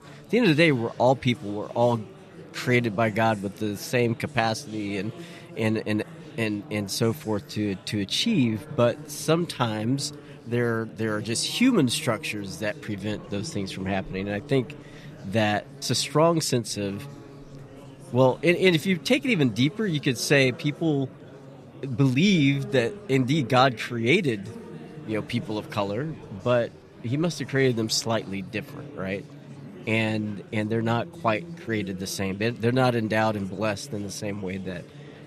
the end of the day we're all people, we're all created by God with the same capacity and and and and, and so forth to to achieve, but sometimes there there are just human structures that prevent those things from happening. And I think that it's a strong sense of well. And, and if you take it even deeper, you could say people believe that indeed God created you know people of color, but He must have created them slightly different, right? And and they're not quite created the same. They're not endowed and blessed in the same way that.